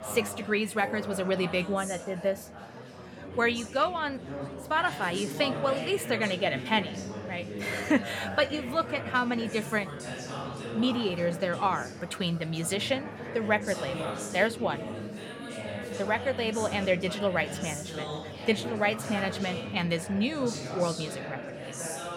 six degrees records was a really big one that did this. Where you go on Spotify, you think, well, at least they're gonna get a penny, right? but you look at how many different Mediators there are between the musician, the record label, there's one, the record label and their digital rights management, digital rights management and this new world music record label,